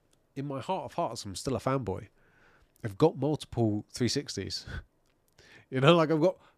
in my heart of hearts, i'm still a fanboy. i've got multiple 360s. you know, like, i've got